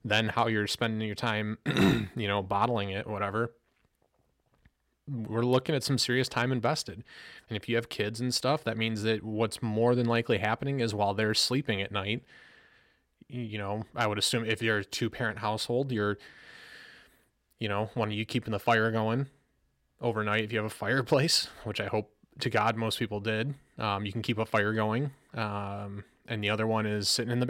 then how you're spending your time you know bottling it whatever we're looking at some serious time invested and if you have kids and stuff that means that what's more than likely happening is while they're sleeping at night you know i would assume if you're a two parent household you're you know, one of you keeping the fire going overnight if you have a fireplace, which I hope to God most people did, um, you can keep a fire going. Um, and the other one is sitting in the